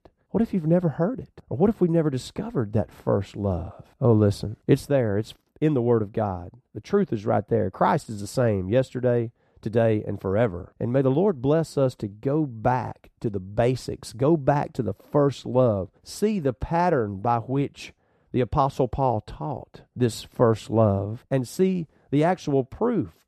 what if you've never heard it? Or what if we never discovered that first love? Oh listen, it's there. It's in the word of God. The truth is right there. Christ is the same yesterday, today and forever. And may the Lord bless us to go back to the basics. Go back to the first love. See the pattern by which the apostle paul taught this first love and see the actual proof